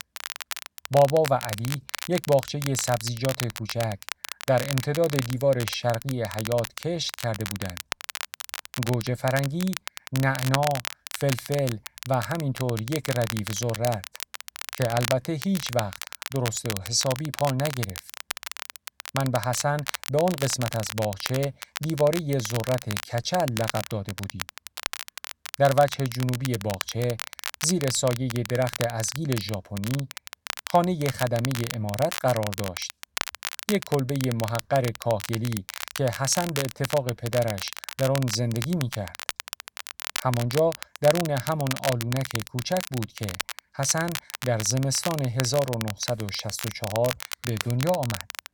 بابا و علی یک باغچه سبزیجات کوچک در امتداد دیوار شرقی حیات کشت کرده بودند. گوجه فرنگی، نعنا، فلفل و همینطور یک ردیف ذرت که البته هیچ وقت درسته و حسابی پا نگرفت. من به حسن به آن قسمت از باغچه دیواره یه کچل لقب داده بودیم. در وجه جنوبی باغچه زیر سایه درخت ازگیل ژاپنی خانه ی خدمه امارت قرار داشت. یک کلبه محقر کاهگلی که حسن به اتفاق پدرش در آن زندگی می کرد. همانجا درون همان آلونک کوچک بود که حسن در زمستان 1964 به دنیا آمد.